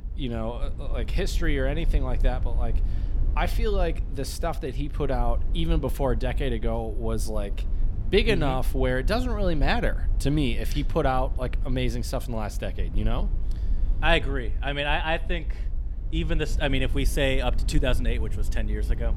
you know, like history or anything like that, but like I feel like the stuff that he put out even before a decade ago was like Big mm-hmm. enough where it doesn't really matter to me if he put out like amazing stuff in the last decade. You know, I agree. I mean, I, I think even this. I mean, if we say up to two thousand eight, which was ten years ago,